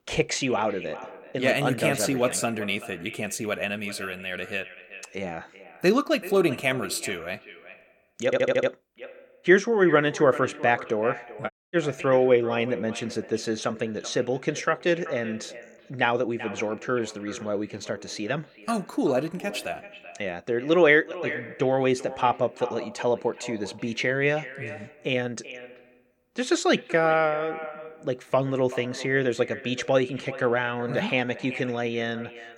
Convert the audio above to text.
kicks you out of it it, yeah, like, and you can't see everything. what's underneath it. You can't see what enemies are in there to hit. Yeah. They look like floating cameras too, eh? Yep. Here's where we run into our first back door. Mm-hmm. there's a throwaway line that mentions that this is something that Sybil constructed and now that we've absorbed her is the reason why we can start to see them. Oh, cool. I didn't catch that. Yeah, they're little air like doorways that pop up that let you teleport to this beach area mm-hmm. and there's just like uh like fun little things here. There's like a beach ball you can kick around, mm-hmm. a hammock you can lay in.